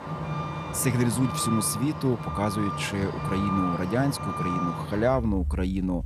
сигналізують всьому світу, показуючи Україну радянську, Україну халявну, Україну.